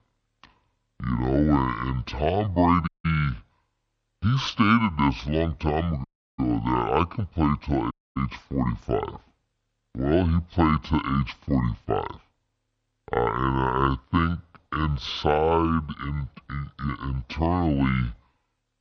you know and, and Tom Brady he stated this a long time ago that I can play till age 45 well he played to age 45 uh, and I think inside in, in internally